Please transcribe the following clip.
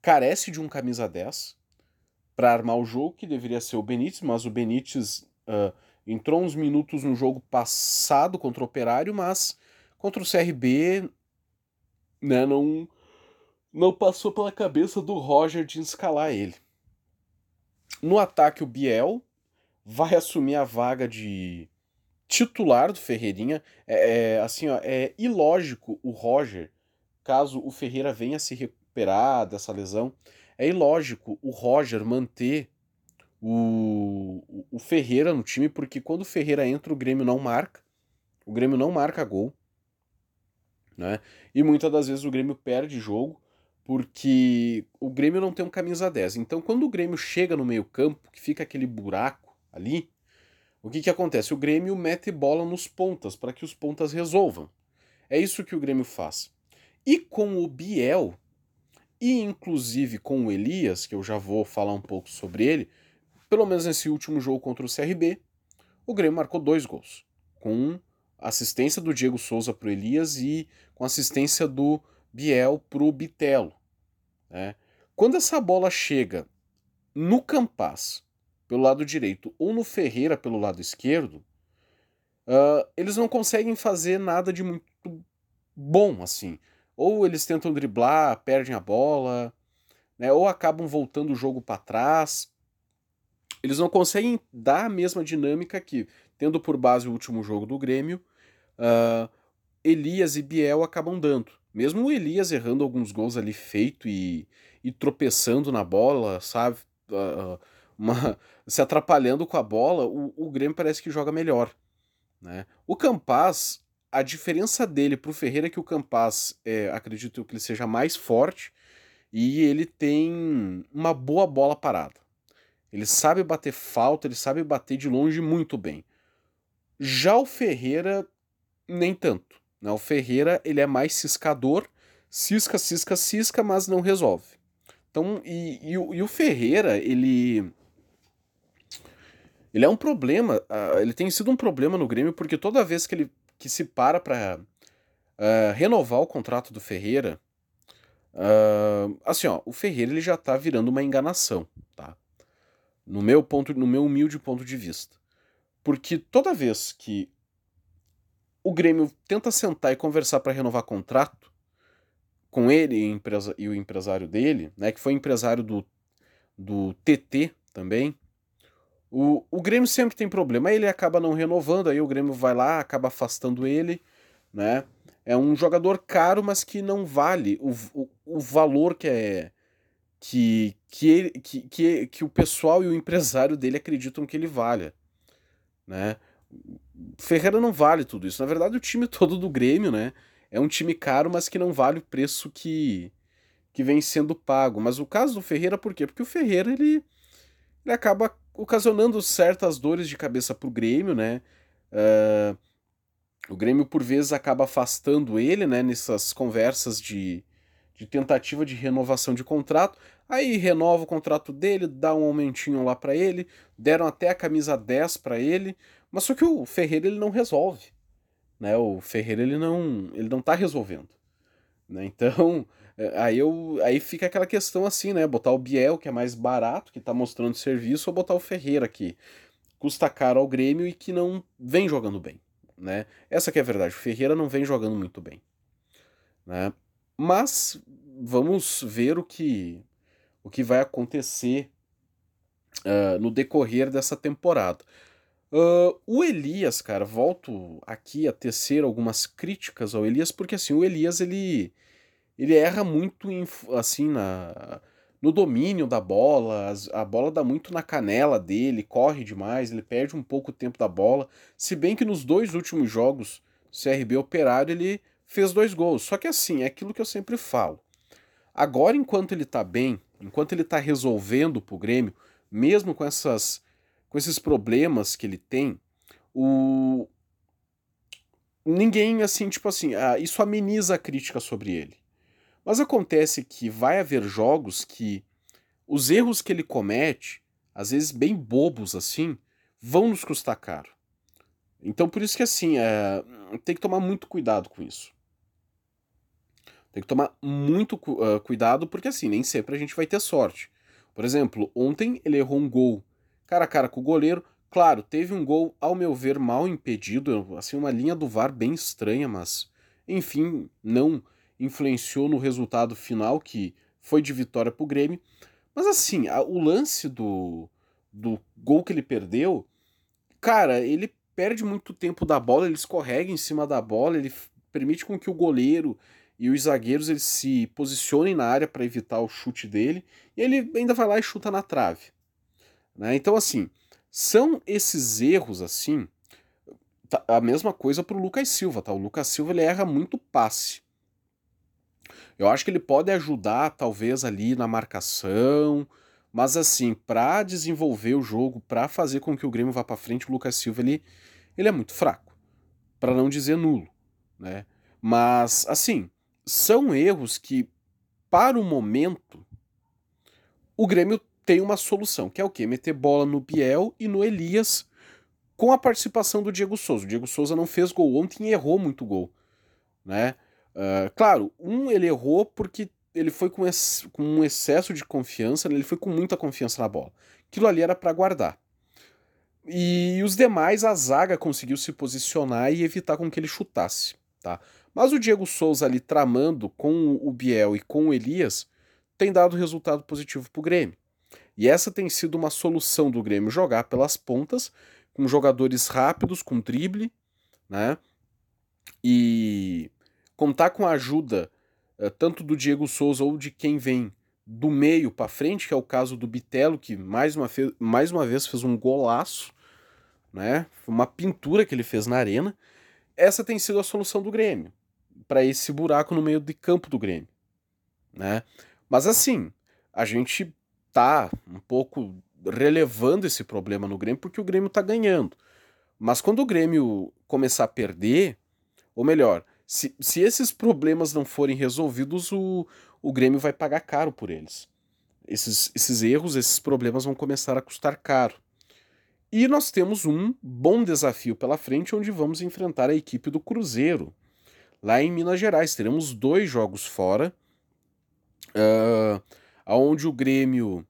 carece de um camisa 10. para armar o jogo, que deveria ser o Benítez. Mas o Benítez uh, entrou uns minutos no jogo passado contra o Operário, mas contra o CRB, né? Não, não passou pela cabeça do Roger de escalar ele. No ataque o Biel vai assumir a vaga de titular do Ferreirinha. É, é assim, ó, É ilógico o Roger. Caso o Ferreira venha se recuperar dessa lesão, é ilógico o Roger manter o, o Ferreira no time, porque quando o Ferreira entra o Grêmio não marca. O Grêmio não marca gol. Né? E muitas das vezes o Grêmio perde jogo porque o Grêmio não tem um camisa 10. Então, quando o Grêmio chega no meio-campo, que fica aquele buraco ali, o que, que acontece? O Grêmio mete bola nos pontas para que os pontas resolvam. É isso que o Grêmio faz. E com o Biel, e inclusive com o Elias, que eu já vou falar um pouco sobre ele, pelo menos nesse último jogo contra o CRB, o Grêmio marcou dois gols, com um. Assistência do Diego Souza para Elias e com assistência do Biel para o Bitelo. Né? Quando essa bola chega no Campas, pelo lado direito, ou no Ferreira, pelo lado esquerdo, uh, eles não conseguem fazer nada de muito bom. assim. Ou eles tentam driblar, perdem a bola, né? ou acabam voltando o jogo para trás. Eles não conseguem dar a mesma dinâmica que tendo por base o último jogo do Grêmio. Uh, Elias e Biel acabam dando. Mesmo o Elias errando alguns gols ali feito e, e tropeçando na bola, sabe? Uh, uma, se atrapalhando com a bola, o, o Grêmio parece que joga melhor. Né? O Campaz, a diferença dele pro Ferreira é que o Campas, é, acredito que ele seja mais forte e ele tem uma boa bola parada. Ele sabe bater falta, ele sabe bater de longe muito bem. Já o Ferreira nem tanto, né? o Ferreira ele é mais ciscador cisca, cisca, cisca, mas não resolve então, e, e, e o Ferreira ele ele é um problema uh, ele tem sido um problema no Grêmio porque toda vez que ele que se para para uh, renovar o contrato do Ferreira uh, assim ó, o Ferreira ele já tá virando uma enganação tá? no, meu ponto, no meu humilde ponto de vista porque toda vez que o Grêmio tenta sentar e conversar para renovar contrato com ele e o empresário dele, né? Que foi empresário do, do TT também. O, o Grêmio sempre tem problema. Aí ele acaba não renovando, aí o Grêmio vai lá, acaba afastando ele. Né? É um jogador caro, mas que não vale o, o, o valor que é que, que, ele, que, que, que o pessoal e o empresário dele acreditam que ele valha. Né? Ferreira não vale tudo isso. Na verdade, o time todo do Grêmio, né? É um time caro, mas que não vale o preço que, que vem sendo pago. Mas o caso do Ferreira, por quê? Porque o Ferreira, ele. ele acaba ocasionando certas dores de cabeça pro Grêmio. né? Uh, o Grêmio, por vezes, acaba afastando ele né, nessas conversas de, de tentativa de renovação de contrato. Aí renova o contrato dele, dá um aumentinho lá para ele. Deram até a camisa 10 para ele mas só que o Ferreira ele não resolve, né? O Ferreira ele não ele não está resolvendo, né? Então aí, eu, aí fica aquela questão assim, né? Botar o Biel que é mais barato que está mostrando serviço ou botar o Ferreira que custa caro ao Grêmio e que não vem jogando bem, né? Essa que é a verdade, o Ferreira não vem jogando muito bem, né? Mas vamos ver o que o que vai acontecer uh, no decorrer dessa temporada. Uh, o Elias, cara, volto aqui a tecer algumas críticas ao Elias, porque assim, o Elias ele, ele erra muito em, assim, na, no domínio da bola, a bola dá muito na canela dele, corre demais, ele perde um pouco o tempo da bola. Se bem que nos dois últimos jogos CRB operado, ele fez dois gols. Só que assim, é aquilo que eu sempre falo. Agora enquanto ele tá bem, enquanto ele tá resolvendo o Grêmio, mesmo com essas com esses problemas que ele tem o ninguém assim tipo assim isso ameniza a crítica sobre ele mas acontece que vai haver jogos que os erros que ele comete às vezes bem bobos assim vão nos custar caro então por isso que assim é... tem que tomar muito cuidado com isso tem que tomar muito cuidado porque assim nem sempre a gente vai ter sorte por exemplo ontem ele errou um gol cara a cara com o goleiro, claro, teve um gol, ao meu ver, mal impedido, assim, uma linha do VAR bem estranha, mas enfim, não influenciou no resultado final, que foi de vitória para o Grêmio, mas assim, a, o lance do, do gol que ele perdeu, cara, ele perde muito tempo da bola, ele escorrega em cima da bola, ele permite com que o goleiro e os zagueiros eles se posicionem na área para evitar o chute dele, e ele ainda vai lá e chuta na trave então assim são esses erros assim a mesma coisa para o Lucas Silva tá o Lucas Silva ele erra muito passe eu acho que ele pode ajudar talvez ali na marcação mas assim pra desenvolver o jogo pra fazer com que o Grêmio vá para frente o Lucas Silva ele ele é muito fraco para não dizer nulo né mas assim são erros que para o momento o Grêmio tem uma solução, que é o quê? Meter bola no Biel e no Elias com a participação do Diego Souza. O Diego Souza não fez gol ontem e errou muito gol. né? Uh, claro, um ele errou porque ele foi com, es- com um excesso de confiança, né? ele foi com muita confiança na bola. Aquilo ali era para guardar. E os demais, a zaga conseguiu se posicionar e evitar com que ele chutasse. tá? Mas o Diego Souza ali tramando com o Biel e com o Elias tem dado resultado positivo pro Grêmio. E essa tem sido uma solução do Grêmio jogar pelas pontas, com jogadores rápidos, com drible, né? E contar com a ajuda uh, tanto do Diego Souza ou de quem vem do meio pra frente, que é o caso do Bitello, que mais uma, fe- mais uma vez fez um golaço, né? Uma pintura que ele fez na arena. Essa tem sido a solução do Grêmio. para esse buraco no meio de campo do Grêmio. Né? Mas assim, a gente. Tá um pouco relevando esse problema no Grêmio porque o Grêmio tá ganhando. Mas quando o Grêmio começar a perder, ou melhor, se, se esses problemas não forem resolvidos, o, o Grêmio vai pagar caro por eles. Esses, esses erros, esses problemas vão começar a custar caro. E nós temos um bom desafio pela frente, onde vamos enfrentar a equipe do Cruzeiro lá em Minas Gerais. Teremos dois jogos fora. Uh, Onde o Grêmio